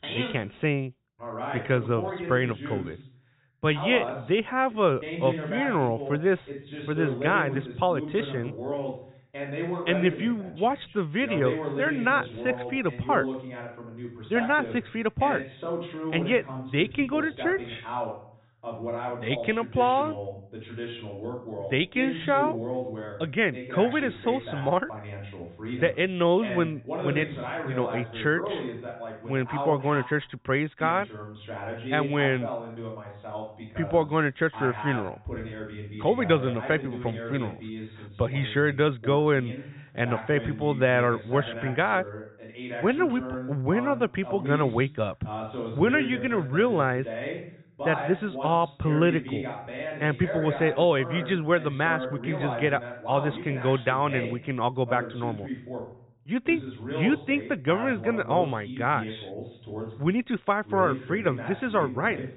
they can't sing because of spraying of covid but yet they have a a funeral for this for this guy this politician and if you watch the video they're not 6 feet apart they're not 6 feet apart and yet they can go to church they can applaud they can shout again covid is so smart that it knows when when it's you know a church when people are going to church to praise god and when people are going to church for a funeral covid doesn't affect people from funerals but he sure does go and and affect people that are worshiping god when are we when are the people gonna wake up when are you gonna realize that this is all political and people will say, oh, if you just wear the mask, we can just get a- all this can go down and we can all go back to normal. You think you think the government is gonna oh my gosh. We need to fight for our freedoms. This is our right.